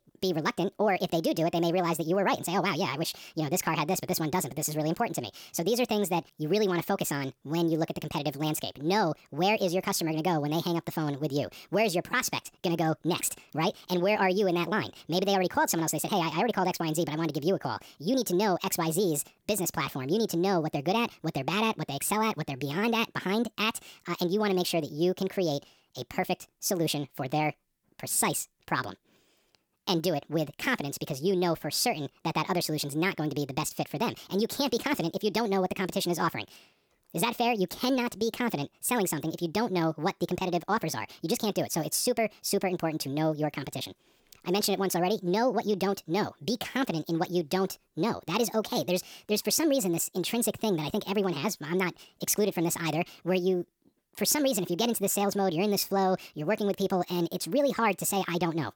Be reluctant, or if they do do it, they may realize that you were right and say, "Oh wow, yeah, I wish you know this car had this, but this one doesn't. But this is really important to me." So these are things that you really want to focus on when you look at the competitive landscape. Know where is your customer going to go when they hang up the phone with you? Where is your prospect going to go next? Right, and where are you in that line? Maybe they already called someone else. They said, "Hey, I, I already called X, Y, and Z, but I wanted to give you a call." You need to know X, Y, Z's. Business platform. You need to know what they're good at, what they're bad at, what they excel at, what they're beyond at, behind at. Uh, and you want to make sure that you can create a perfect solution for their precise problem and do it with confidence because you know for certain that that other solution is not going to be the best fit for them. And you can't be confident if you don't know what the competition is offering. Is that fair? You cannot be confident selling something if you don't know what the competitive offers are. You just can't do it. So it's super super important to know your competition. I mentioned it once already. Know what you don't know. Be confident in what you don't know. That is okay. There's there's for some reason this intrinsic thing that I think everyone has. I'm not excluded from this either where you for some reason, if you get into this sales mode, you're in this flow, you're working with people, and it's really hard to say, I don't know,